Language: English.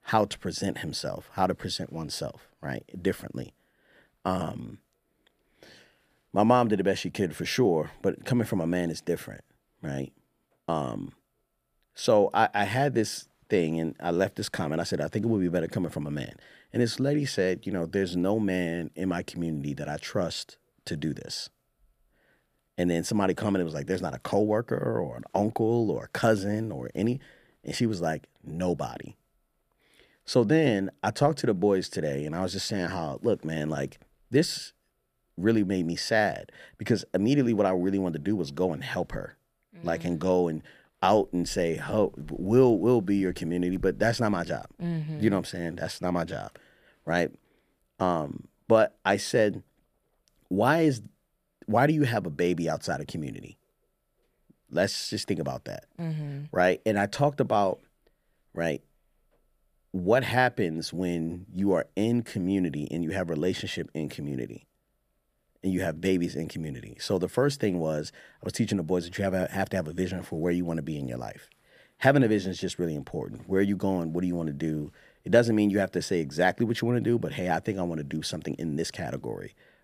how to present himself, how to present oneself, right? Differently. Um, my mom did the best she could for sure, but coming from a man is different, right? Um, so I, I had this thing and I left this comment. I said, I think it would be better coming from a man. And this lady said, you know, there's no man in my community that I trust to do this. And then somebody come and it was like, there's not a co-worker or an uncle or a cousin or any. And she was like, nobody. So then I talked to the boys today and I was just saying how, look, man, like this really made me sad. Because immediately what I really wanted to do was go and help her. Mm-hmm. Like and go and out and say, oh, we'll, we'll be your community. But that's not my job. Mm-hmm. You know what I'm saying? That's not my job. Right. Um, but I said, why is why do you have a baby outside of community let's just think about that mm-hmm. right and i talked about right what happens when you are in community and you have relationship in community and you have babies in community so the first thing was i was teaching the boys that you have to have a vision for where you want to be in your life having a vision is just really important where are you going what do you want to do it doesn't mean you have to say exactly what you want to do but hey i think i want to do something in this category